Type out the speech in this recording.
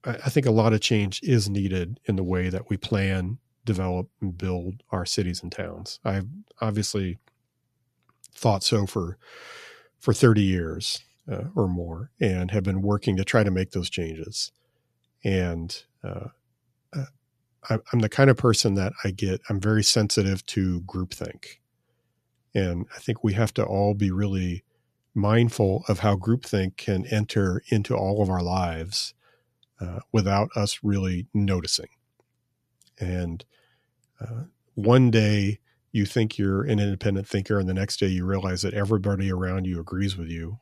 I think a lot of change is needed in the way that we plan, develop, and build our cities and towns. I've obviously thought so for, for 30 years uh, or more and have been working to try to make those changes. And uh, I, I'm the kind of person that I get, I'm very sensitive to groupthink. And I think we have to all be really. Mindful of how groupthink can enter into all of our lives uh, without us really noticing. And uh, one day you think you're an independent thinker, and the next day you realize that everybody around you agrees with you